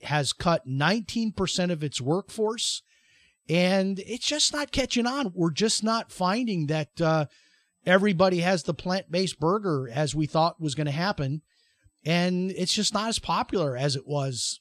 has cut 19% of its workforce, and it's just not catching on. We're just not finding that uh, everybody has the plant based burger as we thought was going to happen. And it's just not as popular as it was